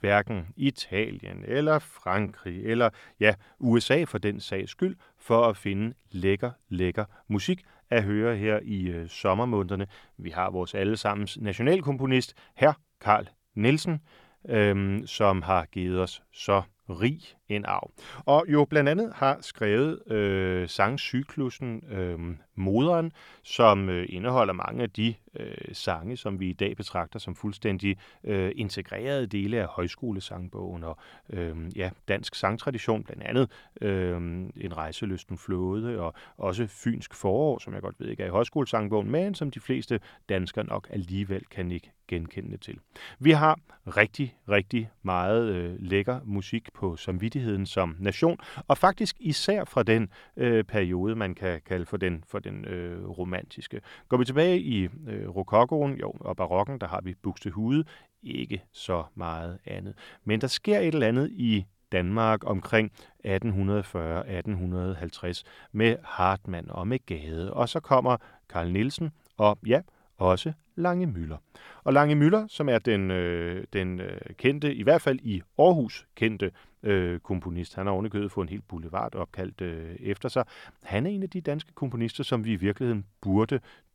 hverken Italien eller Frankrig eller ja, USA for den sags skyld, for at finde lækker, lækker musik, at høre her i øh, sommermånederne. Vi har vores allesammens nationalkomponist, her Karl Nielsen, øhm, som har givet os så rig en arv. Og jo, blandt andet har skrevet øh, sangcyklusen øh, Moderen, som øh, indeholder mange af de øh, sange, som vi i dag betragter som fuldstændig øh, integrerede dele af højskole-sangbogen og øh, ja, dansk sangtradition, blandt andet øh, En rejseløsten flåde og også Fynsk forår, som jeg godt ved ikke er i højskolesangbogen, sangbogen men som de fleste danskere nok alligevel kan ikke genkende til. Vi har rigtig, rigtig meget øh, lækker musik på, som vi som nation, og faktisk især fra den øh, periode, man kan kalde for den, for den øh, romantiske. Går vi tilbage i øh, Rokokoen og barokken, der har vi hude ikke så meget andet. Men der sker et eller andet i Danmark omkring 1840-1850 med Hartmann og med Gade, og så kommer Karl Nielsen og, ja, også Lange Møller. Og Lange Møller, som er den, øh, den kendte, i hvert fald i Aarhus kendte, komponist. Han har OneDrive fået en helt boulevard opkaldt øh, efter sig. Han er en af de danske komponister, som vi i virkeligheden burde